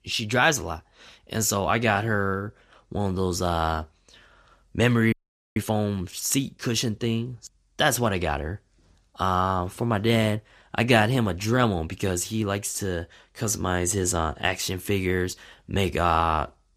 she drives a lot and so i got her one of those uh memory foam seat cushion things that's what i got her Um, uh, for my dad i got him a dremel because he likes to customize his uh action figures make uh